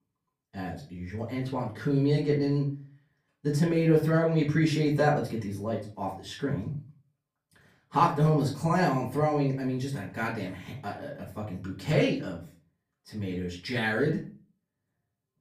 as usual. Antoine Cumia getting in the tomato throwing. We appreciate that. Let's get these lights off the screen. Hawk the homeless clown throwing, I mean, just a goddamn a, a fucking bouquet of tomatoes. Jared